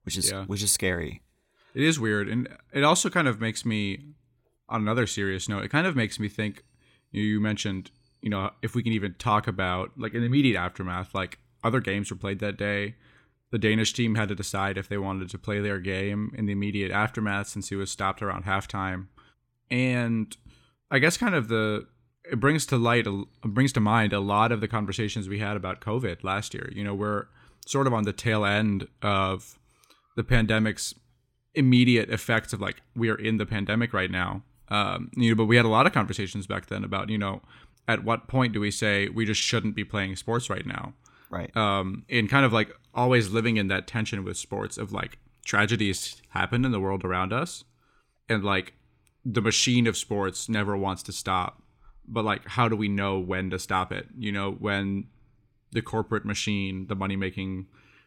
which is yeah. which is scary. It is weird, and it also kind of makes me on another serious note. It kind of makes me think. You mentioned, you know, if we can even talk about like an immediate aftermath, like. Other games were played that day. The Danish team had to decide if they wanted to play their game in the immediate aftermath, since he was stopped around halftime. And I guess kind of the it brings to light, it brings to mind a lot of the conversations we had about COVID last year. You know, we're sort of on the tail end of the pandemic's immediate effects of like we are in the pandemic right now. Um, you know, but we had a lot of conversations back then about you know at what point do we say we just shouldn't be playing sports right now right um and kind of like always living in that tension with sports of like tragedies happen in the world around us and like the machine of sports never wants to stop but like how do we know when to stop it you know when the corporate machine the money-making